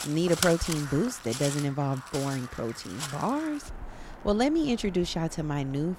Need a protein boost that doesn't involve boring protein bars? Well, let me introduce y'all to my new